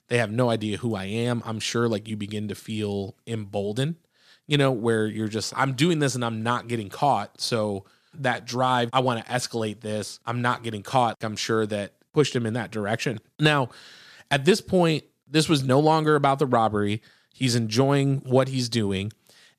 they have no idea who I am, I'm sure like you begin to feel emboldened, you know, where you're just, I'm doing this and I'm not getting caught. So that drive, I want to escalate this, I'm not getting caught. I'm sure that pushed him in that direction. Now, at this point, this was no longer about the robbery he's enjoying what he's doing